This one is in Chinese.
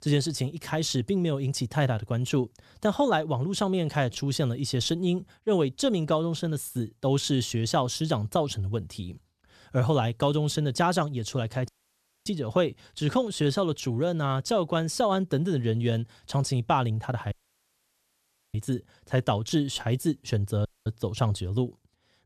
这件事情一开始并没有引起太大的关注，但后来网络上面开始出现了一些声音，认为这名高中生的死都是学校师长造成的问题。而后来，高中生的家长也出来开记者会，指控学校的主任啊、教官、校安等等的人员，长期霸凌他的孩子，才导致孩子选择走上绝路